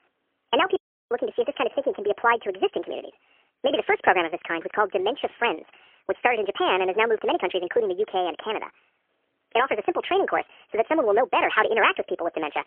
And now people looking to see if this kind of thinking can be applied to existing communities. Maybe the first program of this kind was called Dementia Friends, which started in Japan and has now moved to many countries, including the UK and Canada. It offers a simple training course so that someone will know better how to interact with people with dementia